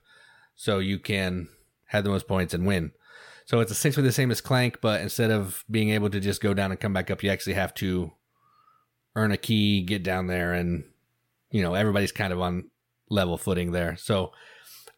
so you can have the most points and win. So it's essentially the same as Clank, but instead of being able to just go down and come back up, you actually have to earn a key, get down there, and you know everybody's kind of on level footing there. So